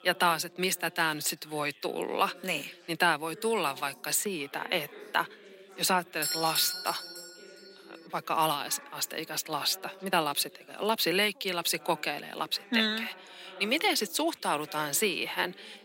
Ja taas, että mistä tämä nyt sitten voi tulla, niin, niin tämä voi tulla vaikka siitä, että jos ajattelet lasta, vaikka ala lasta, mitä lapsi tekee? Lapsi leikkii, lapsi kokeilee, lapsi tekee. Mm-hmm. Niin miten sitten suhtaudutaan siihen,